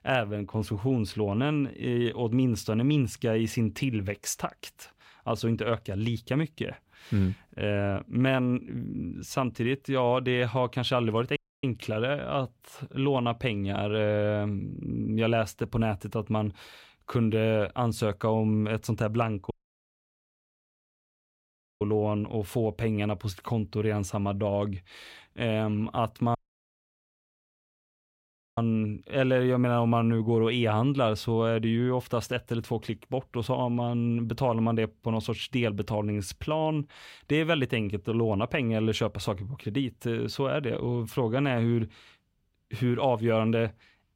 även konsumtionslånen åtminstone minska i sin tillväxttakt. Alltså inte öka lika mycket. Mm. Men samtidigt, ja det har kanske aldrig varit enklare att låna pengar. Jag läste på nätet att man kunde ansöka om ett sånt här blankolån och få pengarna på sitt konto redan samma dag. Att man, eller jag menar om man nu går och e-handlar så är det ju oftast ett eller två klick bort och så har man, betalar man det på någon sorts delbetalningsplan. Det är väldigt enkelt att låna pengar eller köpa saker på kredit, så är det. Och frågan är hur, hur avgörande